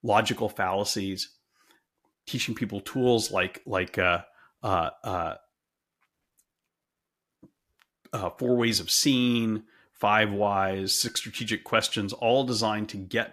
logical fallacies, teaching people tools like like uh, uh uh uh four ways of seeing, five whys, six strategic questions, all designed to get